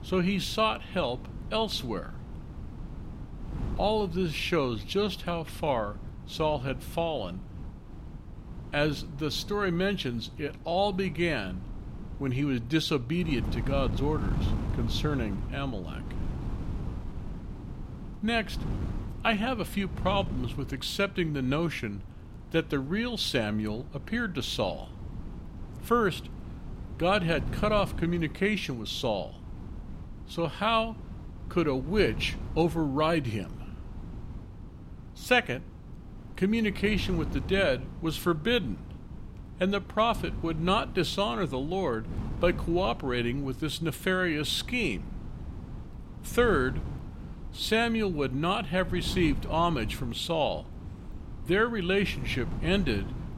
so he sought help. Elsewhere. All of this shows just how far Saul had fallen. As the story mentions, it all began when he was disobedient to God's orders concerning Amalek. Next, I have a few problems with accepting the notion that the real Samuel appeared to Saul. First, God had cut off communication with Saul. So, how could a witch override him second communication with the dead was forbidden and the prophet would not dishonor the lord by cooperating with this nefarious scheme third samuel would not have received homage from saul their relationship ended